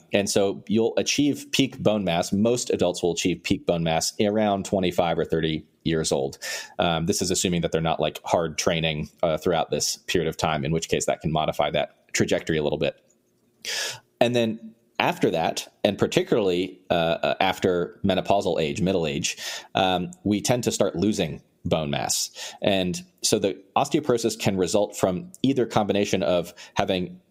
and so you'll achieve peak bone mass. Most adults will achieve peak bone mass around 25 or 30 years old. Um, this is assuming that they're not like hard training uh, throughout this period of time, in which case that can modify that trajectory a little bit. And then after that, and particularly uh, after menopausal age, middle age, um, we tend to start losing bone mass. And so the osteoporosis can result from either combination of having